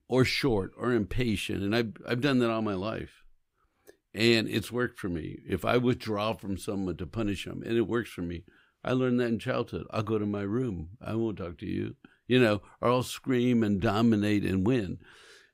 or short or impatient, and i I've, I've done that all my life, and it's worked for me, if I withdraw from someone to punish them, and it works for me, I learned that in childhood. I'll go to my room. I won't talk to you you know are all scream and dominate and win